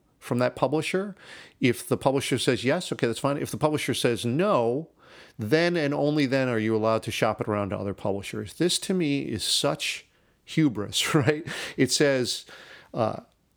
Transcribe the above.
from that publisher. If the publisher says yes, okay, that's fine. If the publisher says no, then and only then are you allowed to shop it around to other publishers. This to me is such. Hubris, right? It says, uh,